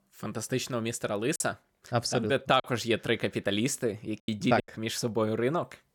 фантастичного містера Лиса. Там, де також є три капіталісти, які ділять так. між собою ринок.